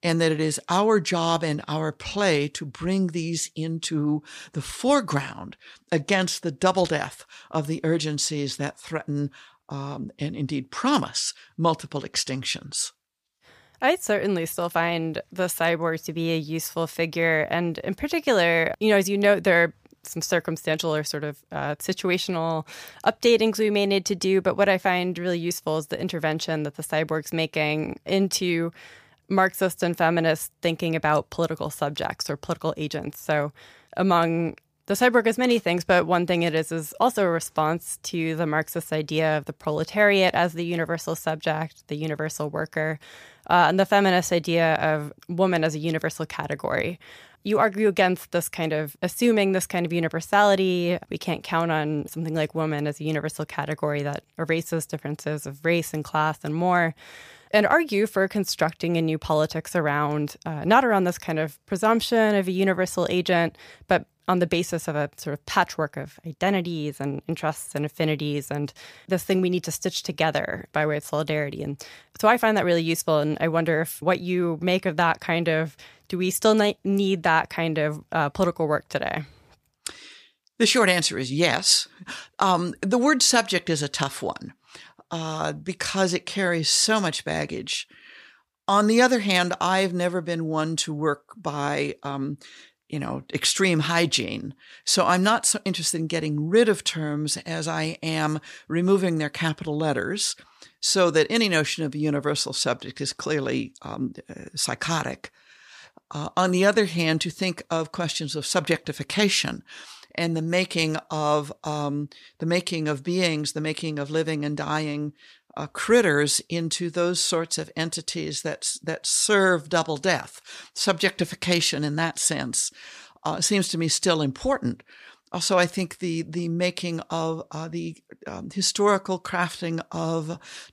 and that it is our job and our play to bring these into the foreground against the double death of the urgencies that threaten um, and indeed promise multiple extinctions. i certainly still find the cyborg to be a useful figure, and in particular, you know, as you note there. are some circumstantial or sort of uh, situational updatings we may need to do, but what I find really useful is the intervention that the cyborgs making into Marxist and feminist thinking about political subjects or political agents. So among the cyborg is many things, but one thing it is is also a response to the Marxist idea of the proletariat as the universal subject, the universal worker uh, and the feminist idea of woman as a universal category. You argue against this kind of assuming this kind of universality. We can't count on something like woman as a universal category that erases differences of race and class and more, and argue for constructing a new politics around, uh, not around this kind of presumption of a universal agent, but. On the basis of a sort of patchwork of identities and interests and affinities, and this thing we need to stitch together by way of solidarity. And so I find that really useful. And I wonder if what you make of that kind of do we still need that kind of uh, political work today? The short answer is yes. Um, the word subject is a tough one uh, because it carries so much baggage. On the other hand, I've never been one to work by. Um, you know, extreme hygiene. So I'm not so interested in getting rid of terms as I am removing their capital letters, so that any notion of a universal subject is clearly um, psychotic. Uh, on the other hand, to think of questions of subjectification and the making of um, the making of beings, the making of living and dying. Uh, critters into those sorts of entities that's that serve double death, subjectification in that sense uh, seems to me still important also I think the the making of uh, the uh, historical crafting of